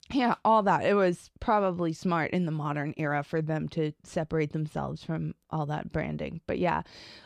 yeah, all that. It was probably smart in the modern era for them to separate themselves from all that branding. But yeah,